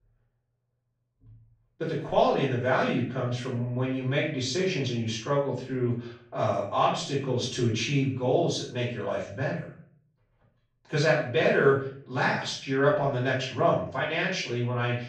But the quality and the value comes from when you make decisions and you struggle through uh, obstacles to achieve goals that make your life better. Because that better last, you're up on the next rung. Financially, when I